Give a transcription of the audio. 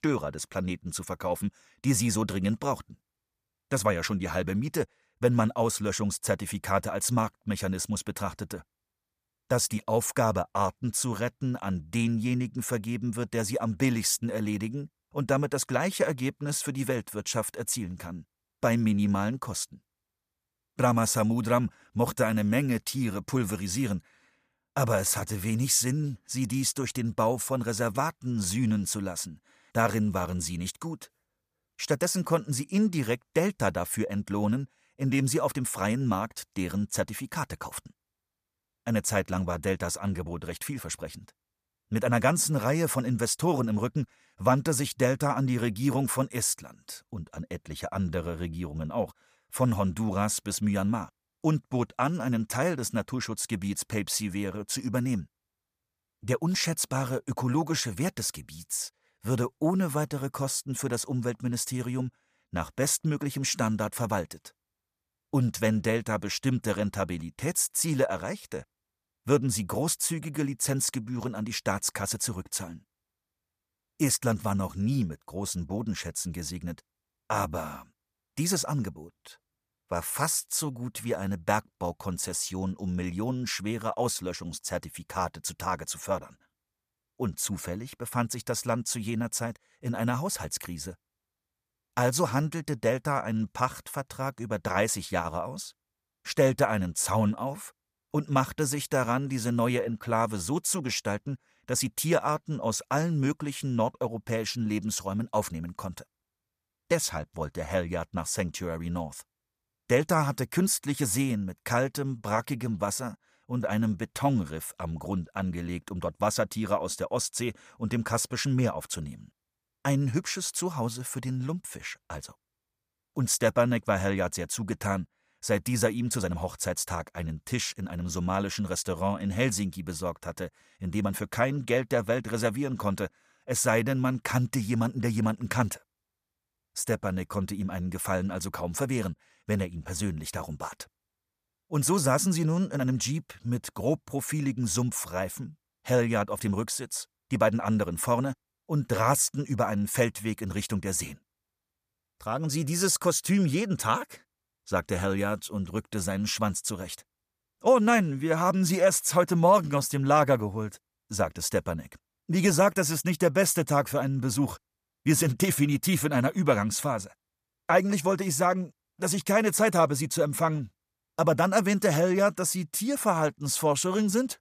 des Planeten zu verkaufen, die sie so dringend brauchten. Das war ja schon die halbe Miete, wenn man Auslöschungszertifikate als Marktmechanismus betrachtete. Dass die Aufgabe, Arten zu retten, an denjenigen vergeben wird, der sie am billigsten erledigen und damit das gleiche Ergebnis für die Weltwirtschaft erzielen kann bei minimalen Kosten. Brahma Samudram mochte eine Menge Tiere pulverisieren, aber es hatte wenig Sinn, sie dies durch den Bau von Reservaten sühnen zu lassen, darin waren sie nicht gut. Stattdessen konnten sie indirekt Delta dafür entlohnen, indem sie auf dem freien Markt deren Zertifikate kauften. Eine Zeit lang war Deltas Angebot recht vielversprechend. Mit einer ganzen Reihe von Investoren im Rücken wandte sich Delta an die Regierung von Estland und an etliche andere Regierungen auch, von Honduras bis Myanmar und bot an, einen Teil des Naturschutzgebiets Pepsi wäre zu übernehmen. Der unschätzbare ökologische Wert des Gebiets würde ohne weitere Kosten für das Umweltministerium nach bestmöglichem Standard verwaltet. Und wenn Delta bestimmte Rentabilitätsziele erreichte, würden sie großzügige Lizenzgebühren an die Staatskasse zurückzahlen. Estland war noch nie mit großen Bodenschätzen gesegnet, aber dieses Angebot war fast so gut wie eine Bergbaukonzession, um millionenschwere Auslöschungszertifikate zutage zu fördern. Und zufällig befand sich das Land zu jener Zeit in einer Haushaltskrise. Also handelte Delta einen Pachtvertrag über 30 Jahre aus, stellte einen Zaun auf und machte sich daran, diese neue Enklave so zu gestalten, dass sie Tierarten aus allen möglichen nordeuropäischen Lebensräumen aufnehmen konnte. Deshalb wollte Hellyard nach Sanctuary North. Delta hatte künstliche Seen mit kaltem, brackigem Wasser und einem Betonriff am Grund angelegt, um dort Wassertiere aus der Ostsee und dem Kaspischen Meer aufzunehmen. Ein hübsches Zuhause für den Lumpfisch also. Und Stepanek war Hellyard sehr zugetan, seit dieser ihm zu seinem Hochzeitstag einen Tisch in einem somalischen Restaurant in Helsinki besorgt hatte, in dem man für kein Geld der Welt reservieren konnte, es sei denn man kannte jemanden, der jemanden kannte. Stepanek konnte ihm einen Gefallen also kaum verwehren, wenn er ihn persönlich darum bat. Und so saßen sie nun in einem Jeep mit grobprofiligen Sumpfreifen, Halliard auf dem Rücksitz, die beiden anderen vorne, und rasten über einen Feldweg in Richtung der Seen. Tragen Sie dieses Kostüm jeden Tag? sagte Halliard und rückte seinen Schwanz zurecht. Oh nein, wir haben Sie erst heute Morgen aus dem Lager geholt, sagte Stepanek. Wie gesagt, das ist nicht der beste Tag für einen Besuch. Wir sind definitiv in einer Übergangsphase. Eigentlich wollte ich sagen, dass ich keine Zeit habe, Sie zu empfangen. Aber dann erwähnte Hellyard, dass Sie Tierverhaltensforscherin sind,